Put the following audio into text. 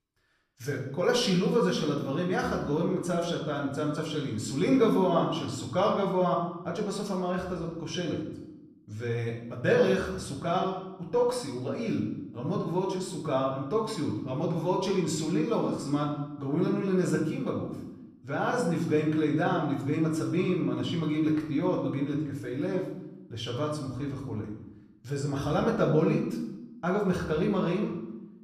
וכל השילוב הזה של הדברים יחד גורם למצב שאתה נמצא במצב של אינסולין גבוה, של סוכר גבוה, עד שבסוף המערכת הזאת כושלת. ובדרך, הסוכר הוא טוקסי, הוא רעיל. רמות גבוהות של סוכר הן טוקסיות, רמות גבוהות של אינסולין לאורך זמן גורמים לנו לנזקים בגוף ואז נפגעים כלי דם, נפגעים עצבים, אנשים מגיעים לקטיעות, מגיעים לתקפי לב, לשבץ מוחי וכולי. וזו מחלה מטאבולית. אגב, מחקרים מראים